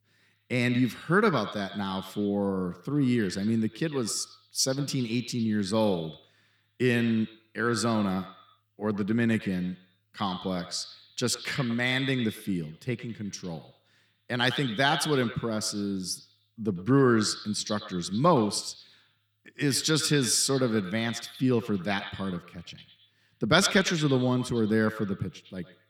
And you've heard about that now for three years. I mean, the kid was 17, 18 years old in Arizona or the Dominican complex, just commanding the field, taking control and i think that's what impresses the brewers instructors most is just his sort of advanced feel for that part of catching the best catchers are the ones who are there for the pitch like